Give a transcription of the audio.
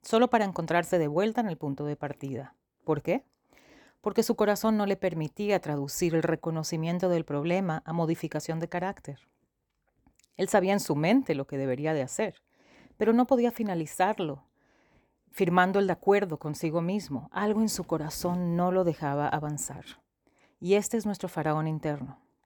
solo para encontrarse de vuelta en el punto de partida. ¿Por qué? Porque su corazón no le permitía traducir el reconocimiento del problema a modificación de carácter. Él sabía en su mente lo que debería de hacer, pero no podía finalizarlo, firmando el de acuerdo consigo mismo, algo en su corazón no lo dejaba avanzar. Y este es nuestro faraón interno,